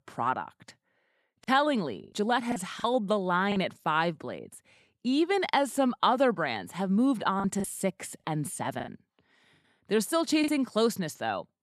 product. Tellingly, Gillette has held the line at five blades, even as some other brands have moved on to six and seven. They're still chasing closeness though.